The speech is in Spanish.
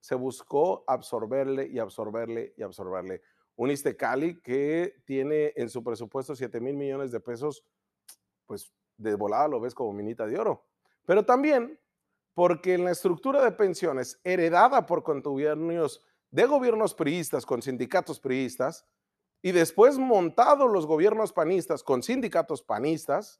se buscó absorberle y absorberle y absorberle. Un Cali que tiene en su presupuesto 7 mil millones de pesos, pues de volada lo ves como minita de oro. Pero también porque en la estructura de pensiones, heredada por contubernios de gobiernos priistas con sindicatos priistas, y después montados los gobiernos panistas con sindicatos panistas,